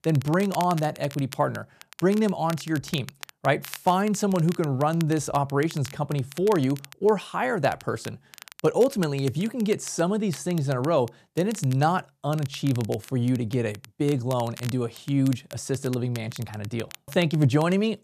then bring on that equity partner. Bring them onto your team, right? Find someone who can run this operations company for you or hire that person. But ultimately, if you can get some of these things in a row, then it's not unachievable for you to get a big loan and do a huge assisted living mansion kind of deal. Thank you for joining me